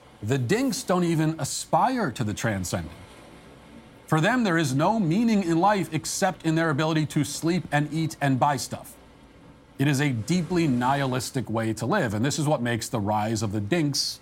the dinks don't even aspire to the transcendent. For them there is no meaning in life except in their ability to sleep and eat and buy stuff. It is a deeply nihilistic way to live and this is what makes the rise of the dinks